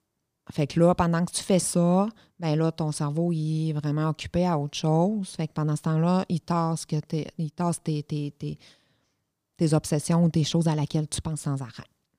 Fait que là, pendant que tu fais ça, bien là, ton cerveau, il est vraiment occupé à autre chose. Fait que pendant ce temps-là, il tasse, que t'es, il tasse tes, tes, tes, tes obsessions ou tes choses à laquelle tu penses sans arrêt.